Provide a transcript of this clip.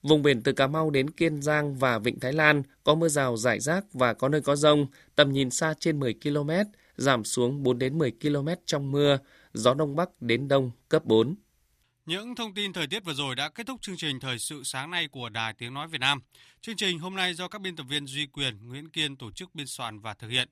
Vùng biển từ cà mau đến kiên giang và vịnh thái lan có mưa rào rải rác và có nơi có rông. Tầm nhìn xa trên 10 km giảm xuống 4-10 đến 10 km trong mưa gió đông bắc đến đông cấp 4. Những thông tin thời tiết vừa rồi đã kết thúc chương trình thời sự sáng nay của Đài Tiếng Nói Việt Nam. Chương trình hôm nay do các biên tập viên Duy Quyền, Nguyễn Kiên tổ chức biên soạn và thực hiện,